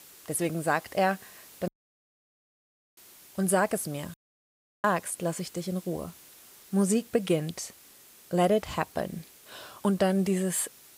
Deswegen sagt er, dann und sag es mir. sagst, lasse ich dich in Ruhe. Musik beginnt. Let it happen. Und dann dieses